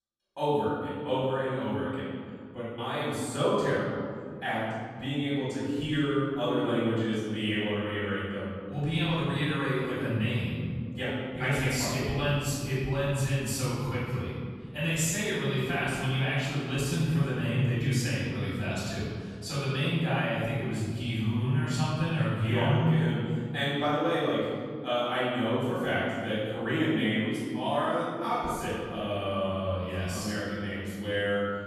over and over and over again. But I am so terrible at being able to hear other languages and be able to reiterate them. Well, being able to reiterate like a name, yeah, because I can't it blends—it it blends in so quickly. And they say it really fast. When you actually listen for the name, they do say it really fast too. So the main guy, I think it was Gihoon or something, or Gion. yeah Gihun. And by the way, like uh, I know for a fact that Korean names are opposite of uh, yes. American names, where